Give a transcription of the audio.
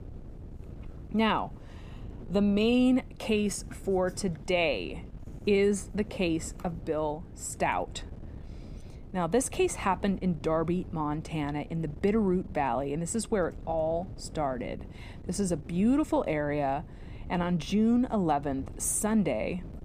Now, the main case for today is the case of Bill Stout. Now, this case happened in Darby, Montana, in the Bitterroot Valley, and this is where it all started. This is a beautiful area, and on June 11th, Sunday,